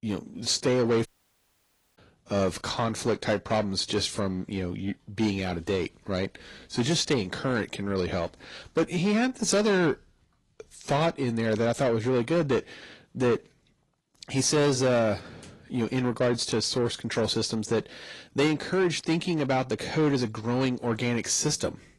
you know stay away of conflict type problems just from you know you, being out of date right so just staying current can really help but he had this other thought in there that I thought was really good that that he says. Uh, you know, in regards to source control systems, that they encourage thinking about the code as a growing, organic system.